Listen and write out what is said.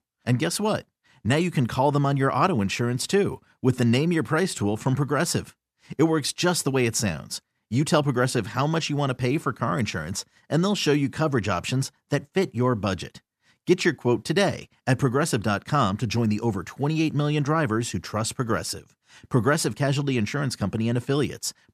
And guess what? Now you can call them on your auto insurance too with the Name Your Price tool from Progressive. It works just the way it sounds. You tell Progressive how much you want to pay for car insurance, and they'll show you coverage options that fit your budget. Get your quote today at progressive.com to join the over 28 million drivers who trust Progressive. Progressive Casualty Insurance Company and Affiliates.